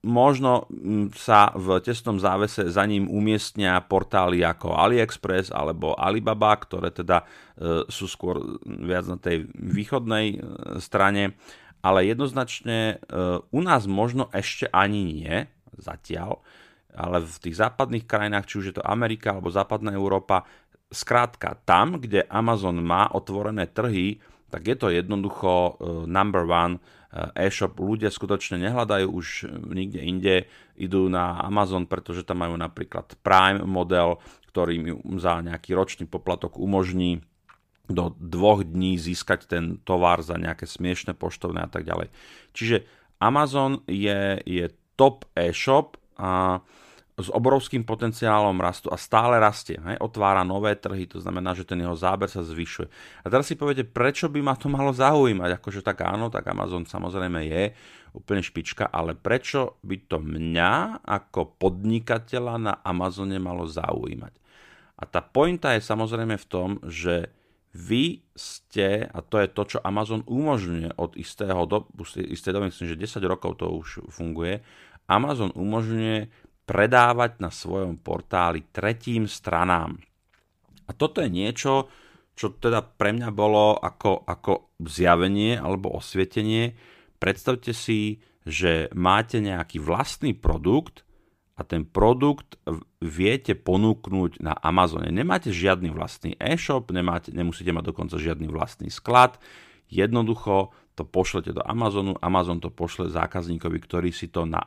možno sa v tesnom závese za ním umiestnia portály ako AliExpress alebo Alibaba, ktoré teda sú skôr viac na tej východnej strane, ale jednoznačne u nás možno ešte ani nie zatiaľ, ale v tých západných krajinách, či už je to Amerika alebo západná Európa, skrátka tam, kde Amazon má otvorené trhy, tak je to jednoducho number one e-shop. Ľudia skutočne nehľadajú už nikde inde, idú na Amazon, pretože tam majú napríklad Prime model, ktorý im za nejaký ročný poplatok umožní do dvoch dní získať ten tovar za nejaké smiešne poštovné a tak ďalej. Čiže Amazon je, je top e-shop a s obrovským potenciálom rastu a stále rastie, hej? otvára nové trhy, to znamená, že ten jeho záber sa zvyšuje. A teraz si poviete, prečo by ma to malo zaujímať? Akože tak áno, tak Amazon samozrejme je úplne špička, ale prečo by to mňa ako podnikateľa na Amazone malo zaujímať? A tá pointa je samozrejme v tom, že vy ste, a to je to, čo Amazon umožňuje od istého dobu, istého, dobu, myslím, že 10 rokov to už funguje, Amazon umožňuje predávať na svojom portáli tretím stranám. A toto je niečo, čo teda pre mňa bolo ako, ako zjavenie alebo osvietenie. Predstavte si, že máte nejaký vlastný produkt a ten produkt viete ponúknuť na Amazone. Nemáte žiadny vlastný e-shop, nemáte, nemusíte mať dokonca žiadny vlastný sklad. Jednoducho to pošlete do Amazonu, Amazon to pošle zákazníkovi, ktorý si to na